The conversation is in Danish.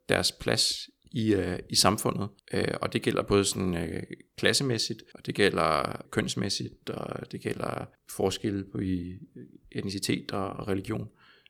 deres plads. I, uh, i samfundet uh, og det gælder både sådan uh, klassemæssigt og det gælder kønsmæssigt og det gælder forskel på i uh, etnicitet og religion.